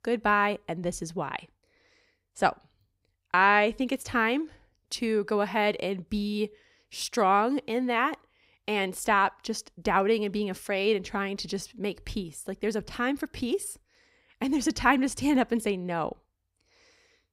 Goodbye. And this is why. So, I think it's time to go ahead and be strong in that and stop just doubting and being afraid and trying to just make peace. Like, there's a time for peace and there's a time to stand up and say no.